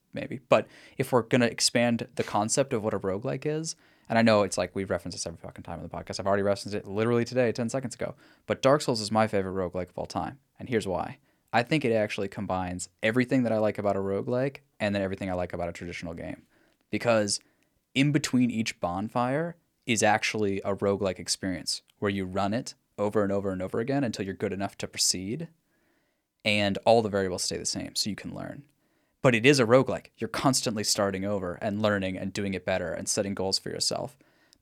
maybe, but if we're gonna expand the concept of what a roguelike is, and I know it's like we referenced this every fucking time in the podcast, I've already referenced it literally today, ten seconds ago, but Dark Souls is my favorite roguelike of all time. And here's why. I think it actually combines everything that I like about a roguelike and then everything I like about a traditional game. Because in between each bonfire is actually a roguelike experience where you run it. Over and over and over again until you're good enough to proceed. And all the variables stay the same so you can learn. But it is a roguelike. You're constantly starting over and learning and doing it better and setting goals for yourself.